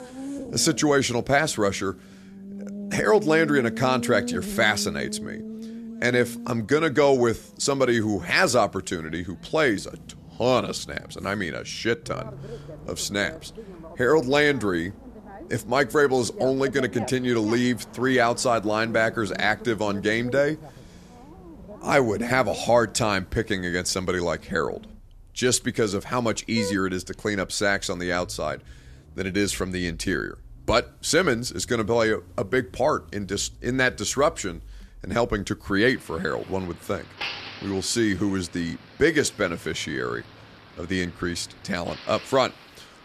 a situational pass rusher, Harold Landry in a contract year fascinates me. And if I'm going to go with somebody who has opportunity, who plays a ton of snaps, and I mean a shit ton of snaps, Harold Landry, if Mike Vrabel is only going to continue to leave three outside linebackers active on game day, I would have a hard time picking against somebody like Harold just because of how much easier it is to clean up sacks on the outside than it is from the interior. But Simmons is going to play a big part in, dis- in that disruption and helping to create for harold one would think we will see who is the biggest beneficiary of the increased talent up front